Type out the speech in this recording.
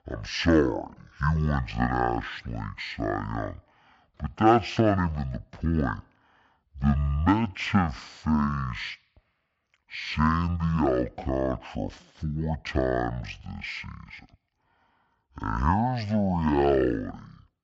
I'm sorry, he wins the National League Cy Young. But that's not even the point. The Mets have faced Sandy Alcantara four times this season. And here's the reality